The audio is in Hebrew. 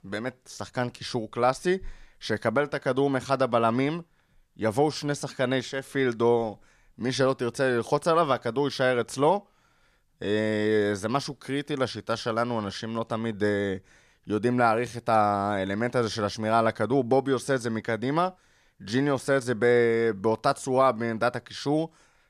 באמת שחקן קישור קלאסי, שיקבל את הכדור מאחד הבלמים, יבואו שני שחקני שפילד או מי שלא תרצה ללחוץ עליו, והכדור יישאר אצלו. Uh, זה משהו קריטי לשיטה שלנו, אנשים לא תמיד uh, יודעים להעריך את האלמנט הזה של השמירה על הכדור. בובי עושה את זה מקדימה, ג'יני עושה את זה ב- באותה צורה במדעת הקישור,